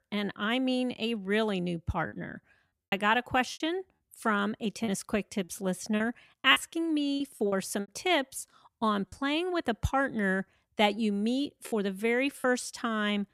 and I mean a really new partner. I got a question from a Tennis Quick Tips listener asking me for some tips on playing with a partner that you meet for the very first time